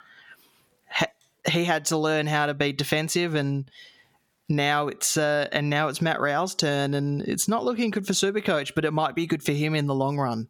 he had to learn how to be defensive and now it's uh, and now it's Matt Rowell's turn and it's not looking good for Supercoach, but it might be good for him in the long run.